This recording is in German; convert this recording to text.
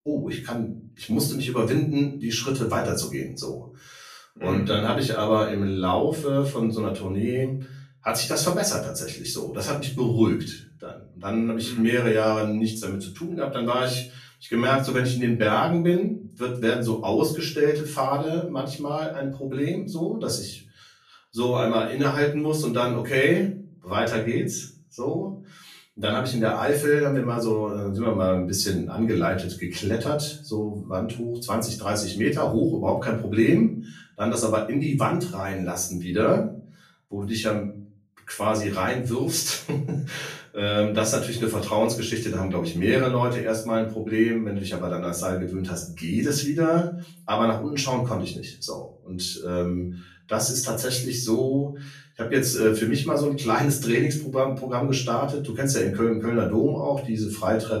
oh, ich kann ich musste mich überwinden, die Schritte weiterzugehen, so. Mhm. Und dann habe ich aber im Laufe von so einer Tournee hat sich das verbessert tatsächlich so? Das hat mich beruhigt dann. Und dann habe ich mehrere Jahre nichts damit zu tun gehabt. Dann war ich, ich gemerkt so, wenn ich in den Bergen bin, wird werden so ausgestellte Pfade manchmal ein Problem so, dass ich so einmal innehalten muss und dann okay weiter geht's so. Und dann habe ich in der Eifel haben wir mal so sind wir mal ein bisschen angeleitet geklettert so wand hoch 20 30 Meter hoch überhaupt kein Problem. Dann das aber in die Wand reinlassen wieder, wo du dich am ja quasi reinwirfst. das ist natürlich eine Vertrauensgeschichte, da haben glaube ich mehrere Leute erstmal ein Problem, wenn du dich aber dann an das Seil gewöhnt hast, geht es wieder, aber nach unten schauen konnte ich nicht, so und ähm das ist tatsächlich so. Ich habe jetzt äh, für mich mal so ein kleines Trainingsprogramm Programm gestartet. Du kennst ja in Köln im Kölner Dom auch diese